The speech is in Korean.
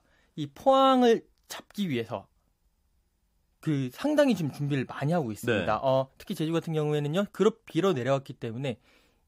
이 포항을 잡기 위해서 그 상당히 지금 준비를 많이 하고 있습니다. 네. 어, 특히 제주 같은 경우에는요. 그룹 빌어 내려왔기 때문에